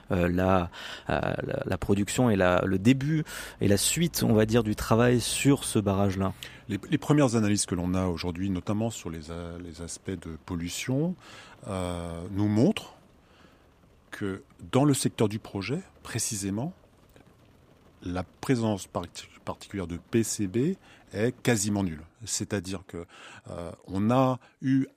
la, euh, la production et la, le début et la suite, on va dire, du travail sur ce barrage-là les, les premières analyses que l'on a aujourd'hui, notamment sur les, les aspects de pollution, euh, nous montrent que dans le secteur du projet, précisément, la présence particulière de PCB est quasiment nulle. C'est-à-dire qu'on euh, a eu